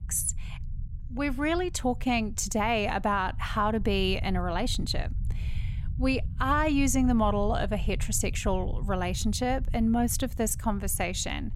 We're really talking today about how to be in a relationship. We are using the model of a heterosexual relationship in most of this conversation.